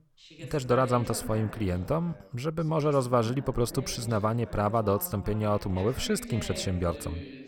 i też doradzam to swoim klientom, żeby może rozważyli po prostu przyznawanie prawa do odstąpienia od umowy wszystkim przedsiębiorcom,